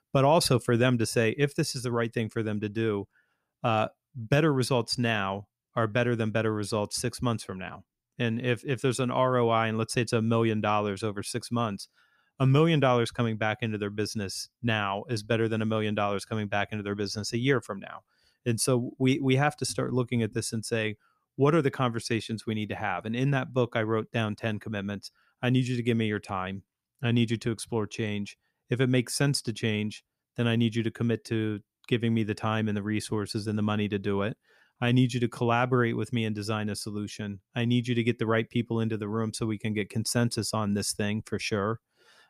but also for them to say if this is the right thing for them to do. Uh, better results now are better than better results six months from now. And if if there is an ROI, and let's say it's a million dollars over six months, a million dollars coming back into their business now is better than a million dollars coming back into their business a year from now. And so we we have to start looking at this and say. What are the conversations we need to have? And in that book, I wrote down 10 commitments. I need you to give me your time. I need you to explore change. If it makes sense to change, then I need you to commit to giving me the time and the resources and the money to do it. I need you to collaborate with me and design a solution. I need you to get the right people into the room so we can get consensus on this thing for sure.